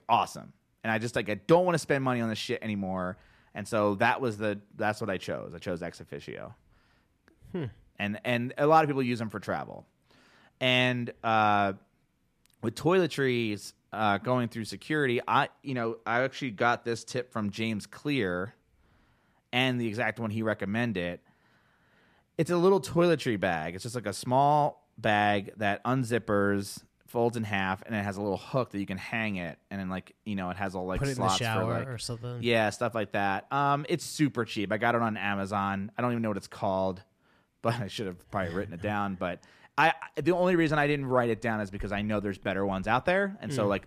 awesome and i just like i don't want to spend money on this shit anymore And so that was the that's what I chose. I chose ex officio, Hmm. and and a lot of people use them for travel, and uh, with toiletries uh, going through security, I you know I actually got this tip from James Clear, and the exact one he recommended, it's a little toiletry bag. It's just like a small bag that unzippers. Folds in half and it has a little hook that you can hang it and then like you know, it has all like Put it slots. In the shower for like, or yeah, stuff like that. Um it's super cheap. I got it on Amazon. I don't even know what it's called, but I should have probably written it down. But I the only reason I didn't write it down is because I know there's better ones out there. And so